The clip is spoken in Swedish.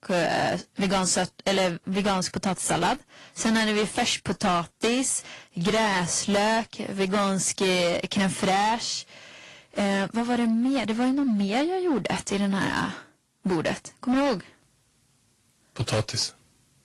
vegansk potatissallad. Sen hade vi färsk potatis. gräslök, vegansk creme fraiche. Eh, vad var det mer? Det var ju nåt mer jag gjorde till det här bordet. Kommer du ihåg? Potatis.